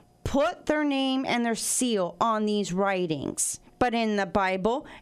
put their name and their seal on these writings. But in the Bible,